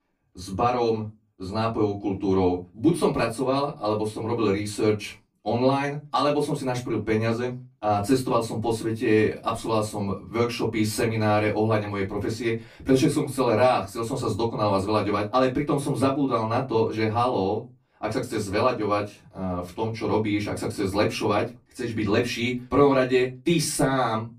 s barom, s nápojovou kultúrou. Buď som pracoval, alebo som robil research online, alebo som si našpril peniaze. A cestoval som po svete, absolvoval som workshopy, semináre ohľadne mojej profesie, pretože som chcel rád, chcel som sa zdokonalovať, zvelaďovať, ale pritom som zabúdal na to, že halo, ak sa chce zvelaďovať v tom, čo robíš, ak sa chceš zlepšovať, chceš byť lepší, v prvom rade ty sám